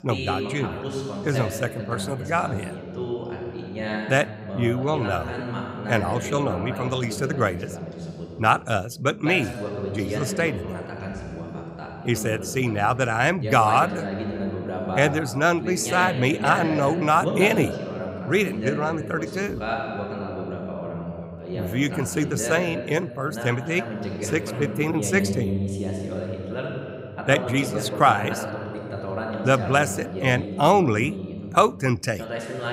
no God Jr., there's no second person of the Godhead. That you will know, and all shall know me from the least to the greatest, not us, but me. Jesus stated that. He said, See now that I am God and there's none beside me, I know not any. Read it in Deuteronomy 32. You can see the same in 1 Timothy 6 15 and 16. That Jesus Christ, the blessed and only potentate,